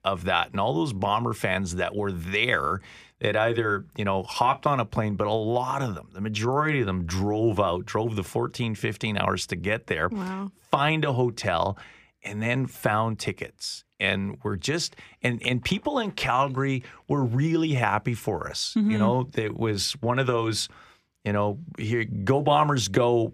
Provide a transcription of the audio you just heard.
of that and all those bomber fans that were there that either you know hopped on a plane but a lot of them the majority of them drove out drove the 14 15 hours to get there wow. find a hotel and then found tickets, and we just and and people in Calgary were really happy for us. Mm-hmm. You know, it was one of those, you know, here go Bombers, go